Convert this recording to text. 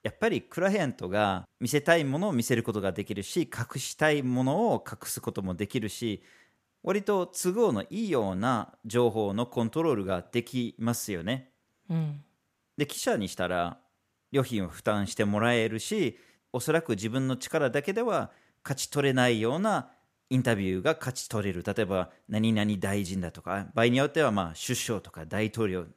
やっぱりクライアントが見せたいものを見せることができるし隠したいものを隠すこともできるし割と都合ののいいよような情報のコントロールができますよね、うん、で記者にしたら料品を負担してもらえるしおそらく自分の力だけでは勝ち取れないようなインタビューが勝ち取れる例えば何々大臣だとか場合によってはまあ首相とか大統領